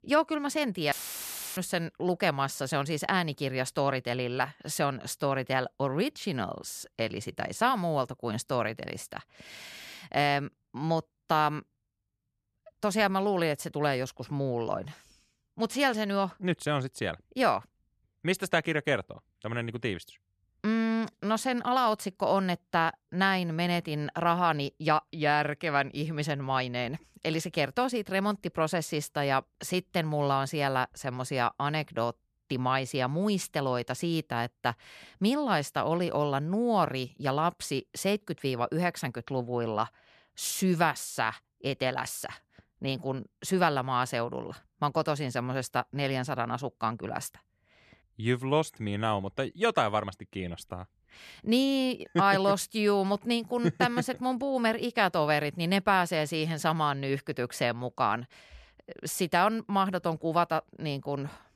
Joo, kyllä mä sen tiesin käynyt sen lukemassa. Se on siis äänikirja Storytelillä. Se on Storytel Originals, eli sitä ei saa muualta kuin Storytelistä. Ähm, mutta tosiaan mä luulin, että se tulee joskus muulloin. Mutta siellä se nyt on. Jo... Nyt se on sitten siellä. Joo. Mistä tämä kirja kertoo? Tämmöinen niin tiivistys. Mm, no sen alaotsikko on, että näin menetin rahani ja järkevän ihmisen maineen. Eli se kertoo siitä remonttiprosessista ja sitten mulla on siellä semmosia anekdoottimaisia muisteloita siitä, että millaista oli olla nuori ja lapsi 70-90-luvuilla syvässä etelässä, niin kuin syvällä maaseudulla. Mä oon kotoisin semmoisesta 400 asukkaan kylästä you've lost me now, mutta jotain varmasti kiinnostaa. Niin, I lost you, mutta niin tämmöiset mun boomer-ikätoverit, niin ne pääsee siihen samaan nyhkytykseen mukaan. Sitä on mahdoton kuvata niin